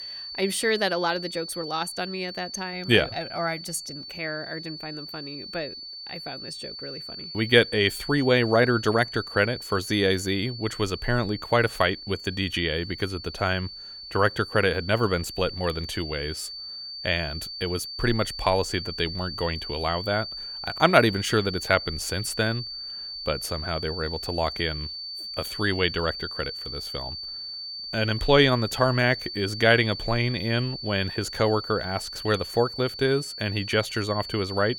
I'm sure that a lot of the jokes were lost on me at that time, yeah. or I just didn't care or didn't find them funny, but I found this joke really funny. We get a three way writer director credit for ZAZ, which was apparently quite a fight with the DGA because at the time, director credit had never been split more than two ways, and it was pretty much policy that they weren't going to allow that. I'm not even sure that it's happened since then, but somehow they were able to lock in a three way director credit for this film an employee on the tarmac is guiding a plane in when his coworker asks where the forklift is and he gestures off to his